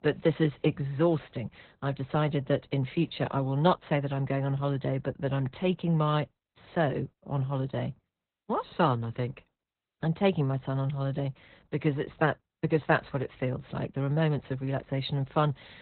but this is exhausting. I've decided that in future I will not say that I'm going on holiday, but that I'm taking my so on holiday. What son, I think. I'm taking my son on holiday because it's that because that's what it feels like. There are moments of relaxation and fun,